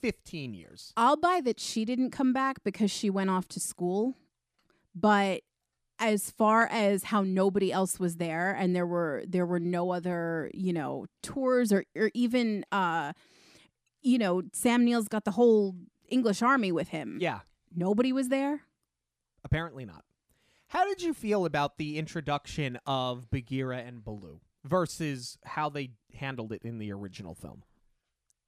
years. I'll buy that she didn't come back because she went off to school. But as far as how nobody else was there and there were there were no other, you know, tours or, or even, uh you know, Sam Neill's got the whole English army with him. Yeah. Nobody was there? Apparently not. How did you feel about the introduction of Bagheera and Baloo versus how they handled it in the original film?